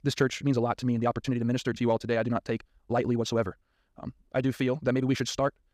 this church means a lot to me, and the opportunity to minister to you all today, I do not take lightly whatsoever. Um, I do feel that maybe we should start